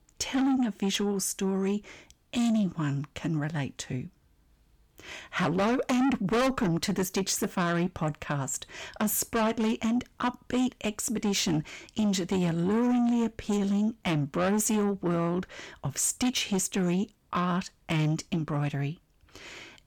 telling a visual story anyone can relate to. Hello, and welcome to the Stitch Safari Podcast, a sprightly and upbeat expedition into the alluringly appealing, ambrosial world of stitch history art and embroidery